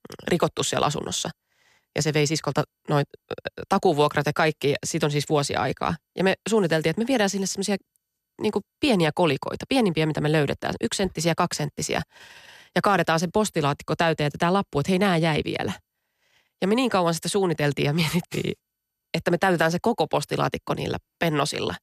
rikottu siellä asunnossa. Ja se vei siskolta noin takuvuokrat ja kaikki, ja siitä on siis vuosiaikaa. aikaa. Ja me suunniteltiin, että me viedään sille semmoisia niin pieniä kolikoita, pienimpiä, mitä me löydetään, yksenttisiä, kaksenttisiä. Ja kaadetaan se postilaatikko täyteen, että tämä lappu, että hei, nämä jäi vielä. Ja me niin kauan sitä suunniteltiin ja mietittiin, että me täytetään se koko postilaatikko niillä pennosilla.